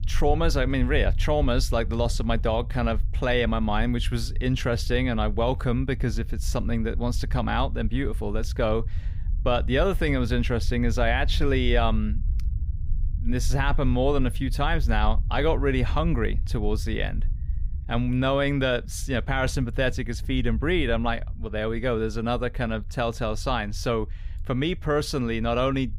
traumas i mean real traumas like the loss of my dog kind of play in my mind which was interesting and i welcome because if it's something that wants to come out then beautiful let's go but the other thing that was interesting is i actually um, this has happened more than a few times now i got really hungry towards the end and knowing that you know, parasympathetic is feed and breed i'm like well there we go there's another kind of telltale sign so for me personally not only